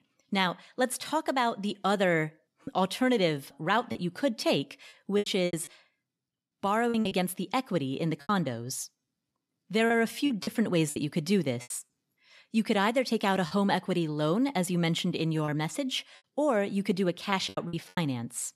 Now, let's talk about the other alternative route that you could take, which is borrowing against the equity in the condos. There are a few different ways that you could do this. You could either take out a home equity loan, as you mentioned in your message, or you could do a cash out refinance.